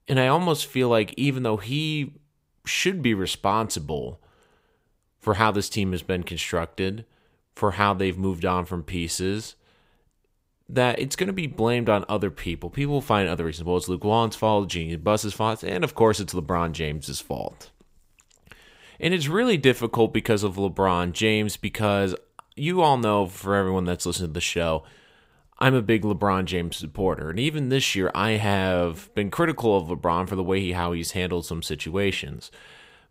And I almost feel like even though he should be responsible for how this team has been constructed, for how they've moved on from pieces, that it's gonna be blamed on other people. People will find other reasons. Well it's Luke Wan's fault, Genius Bus's fault, and of course it's LeBron James's fault and it's really difficult because of LeBron James because you all know for everyone that's listened to the show I'm a big LeBron James supporter and even this year I have been critical of LeBron for the way he how he's handled some situations